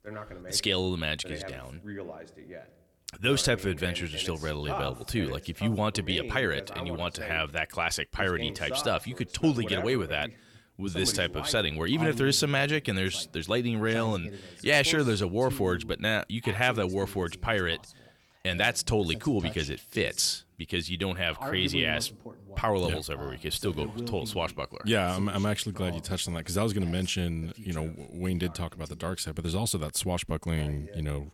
the scale of the magic is down. Those type of adventures are still readily available too. Like if you want to be a pirate and you want to have that classic piratey type stuff, you could totally get away with that. With this type of setting, where even if there is some magic and there's there's lightning rail and yeah, sure there's a war forge, but now nah, you could have that war forge pirate, and that's totally cool because it fits because you don't have crazy ass. Power levels yeah. everywhere. You can still go total swashbuckler. Yeah, I'm, I'm actually glad you touched on that because I was going to mention, you know, Wayne did talk about the dark side, but there's also that swashbuckling, you know,